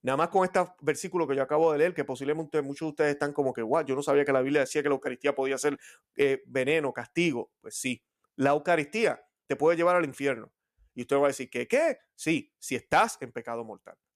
Nada más con este versículo que yo acabo de leer, que posiblemente muchos de ustedes están como que, guau, wow, yo no sabía que la Biblia decía que la Eucaristía podía ser eh, veneno, castigo, pues sí. La Eucaristía. Te puede llevar al infierno. Y usted va a decir que qué? Sí, si estás en pecado mortal,